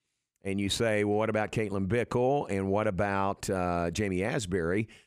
And you say, well, what about Caitlin Bickle and what about uh, Jamie Asbury?